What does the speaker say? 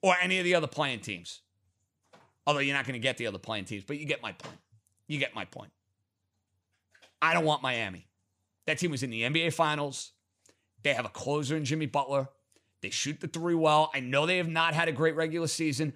or any of the other playing teams. Although you're not going to get the other playing teams, but you get my point. You get my point. I don't want Miami. That team was in the NBA Finals. They have a closer in Jimmy Butler. They shoot the three well. I know they have not had a great regular season.